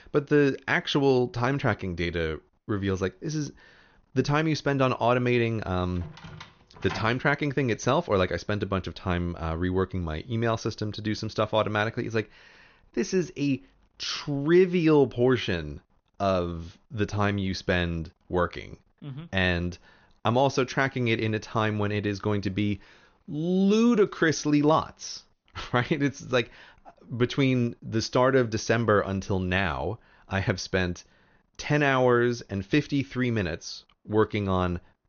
but the actual time tracking data reveals like this is the time you spend on automating um the time tracking thing itself or like I spent a bunch of time uh, reworking my email system to do some stuff automatically. It's like this is a trivial portion of the time you spend working. Mm-hmm. And I'm also tracking it in a time when it is going to be ludicrously lots. Right? It's like between the start of December until now, I have spent 10 hours and 53 minutes working on